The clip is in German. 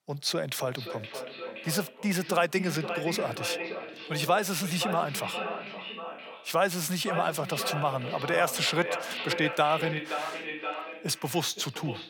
und zur Entfaltung kommt. Diese, diese drei Dinge sind großartig. Und ich weiß, es ist nicht immer einfach. Ich weiß es ist nicht immer einfach das zu machen, aber der erste Schritt besteht darin es bewusst zu tun,